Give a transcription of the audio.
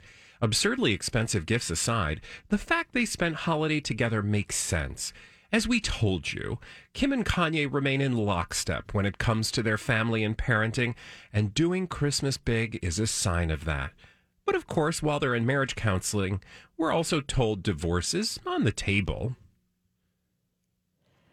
Absurdly expensive gifts aside, the fact they spent holiday together makes sense. As we told you, Kim and Kanye remain in lockstep when it comes to their family and parenting, and doing Christmas big is a sign of that. But of course, while they're in marriage counseling, we're also told divorce is on the table.